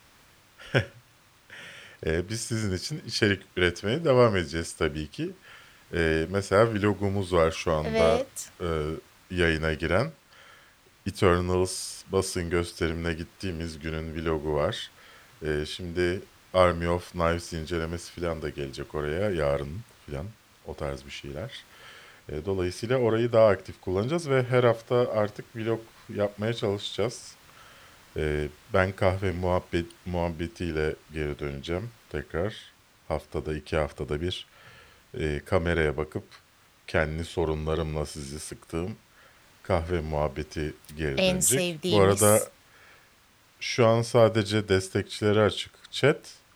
e, biz sizin için içerik üretmeye devam edeceğiz tabii ki. E, mesela vlogumuz var şu anda evet. e, yayına giren. Eternals basın gösterimine gittiğimiz günün vlogu var. E, şimdi Army of Knives incelemesi falan da gelecek oraya yarın falan o tarz bir şeyler. Dolayısıyla orayı daha aktif kullanacağız ve her hafta artık vlog yapmaya çalışacağız. Ben kahve muhabbet muhabbetiyle geri döneceğim tekrar haftada iki haftada bir kameraya bakıp kendi sorunlarımla sizi sıktığım kahve muhabbeti geri sevdiğimiz. Bu arada şu an sadece destekçileri açık chat